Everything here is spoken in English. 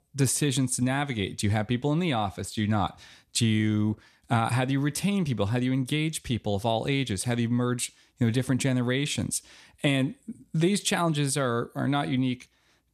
decisions to navigate. Do you have people in the office? Do you not? Do you? Uh, how do you retain people? How do you engage people of all ages? How do you merge you know different generations? And these challenges are are not unique